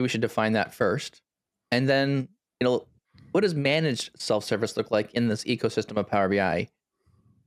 we should define that first, and then what does managed self-service look like in this ecosystem of Power BI?